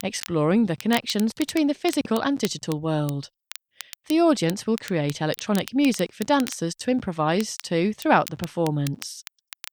exploring the connections between the physical and digital world. The audience will create electronic music for dancers to improvise to throughout the performance.